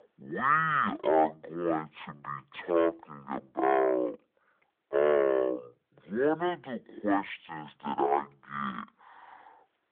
We are going to be talking about. Um, one of the questions that i get